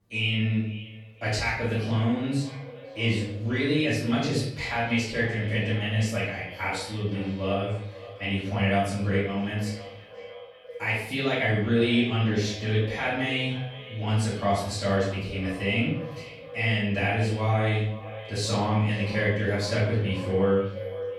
in Attack of the Clones is really, as much as Padme's character in Phantom Menace, like, I absolutely love, and you pointed out some great moments i feel like i really understood padme once across the stars became a thing and that is why the song and the character have stuck with me for